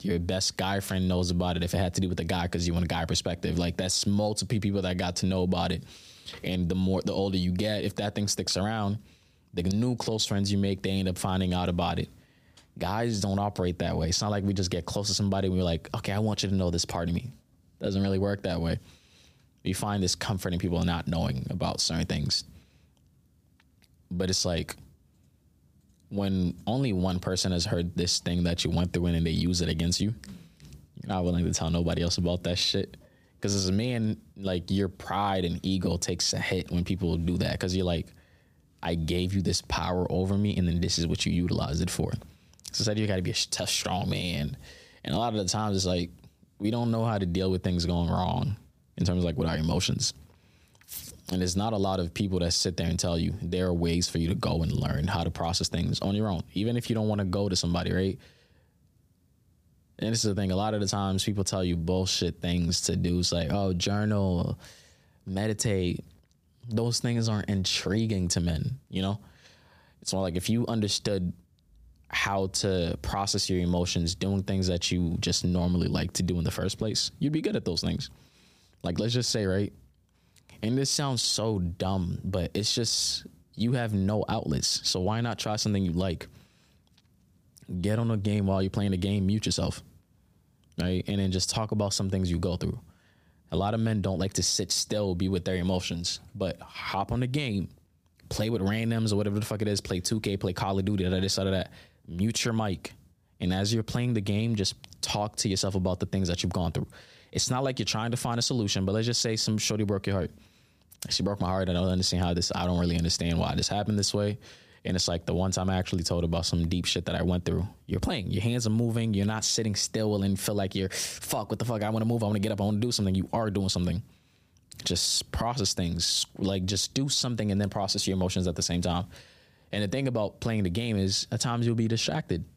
your best guy friend knows about it if it had to do with a guy because you want a guy perspective like that's multiple people that got to know about it and the more the older you get if that thing sticks around the new close friends you make they end up finding out about it guys don't operate that way it's not like we just get close to somebody and we're like okay i want you to know this part of me it doesn't really work that way you find this comforting people not knowing about certain things but it's like when only one person has heard this thing that you went through, and they use it against you, you're not willing to tell nobody else about that shit. Because as a man, like your pride and ego takes a hit when people do that. Because you're like, I gave you this power over me, and then this is what you utilize it for. So that you got to be a tough, strong man. And a lot of the times, it's like we don't know how to deal with things going wrong in terms of, like with our emotions. And there's not a lot of people that sit there and tell you there are ways for you to go and learn how to process things on your own. Even if you don't want to go to somebody, right? And this is the thing, a lot of the times people tell you bullshit things to do. It's like, oh, journal, meditate. Those things aren't intriguing to men, you know? It's more like if you understood how to process your emotions, doing things that you just normally like to do in the first place, you'd be good at those things. Like let's just say, right? And this sounds so dumb, but it's just you have no outlets, so why not try something you like? Get on a game while you're playing the game, mute yourself, right? And then just talk about some things you go through. A lot of men don't like to sit still, be with their emotions, but hop on the game, play with randoms or whatever the fuck it is. Play 2K, play Call of Duty, that I just that. Mute your mic, and as you're playing the game, just talk to yourself about the things that you've gone through. It's not like you're trying to find a solution, but let's just say some shit broke your heart. She broke my heart and I don't understand how this, I don't really understand why this happened this way. And it's like the one time I actually told about some deep shit that I went through. You're playing, your hands are moving. You're not sitting still and feel like you're, fuck, what the fuck? I want to move. I want to get up. I want to do something. You are doing something. Just process things, like just do something and then process your emotions at the same time. And the thing about playing the game is at times you'll be distracted,